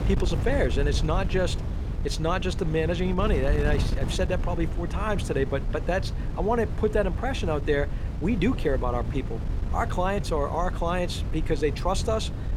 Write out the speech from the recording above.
people's affairs, and it's not just it's not just the managing money. And I, I've said that probably four times today. But but that's I want to put that impression out there. We do care about our people, our clients, are our clients because they trust us.